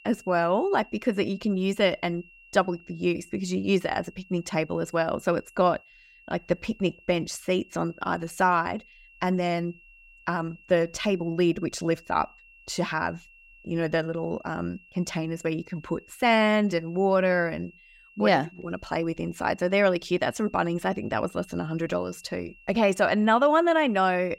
as well, like because it, you can use it and double the use because you use it as a picnic table as well. So it's got like the picnic bench seats on either side and then um, the table lid, which lifts up to have, you know, the little um, containers where you can put sand and water and. What yeah, want to play with inside, so they're really cute. That's from Bunnings. I think that was less than hundred dollars too. Okay, so another one that I know